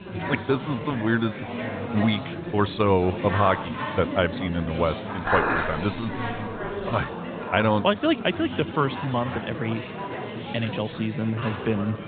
like this is the weirdest week or so of hockey that i've seen in the west in quite some time this is uh... I don't well, I feel like I feel like the first month of every NHL season has been